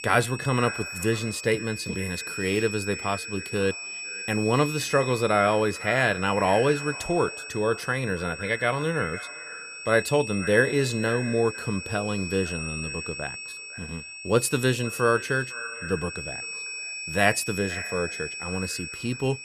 Guys were coming up with vision statements and being as creative as they possibly could. And one of the struggles that I always had, and I would always retort to our trainers, and I think I got on their nerves. But I told them there is no more compelling vision than the book of Acts. Mm-hmm. What's the vision for our church? The book of Acts. That's the vision for our church. I want to see people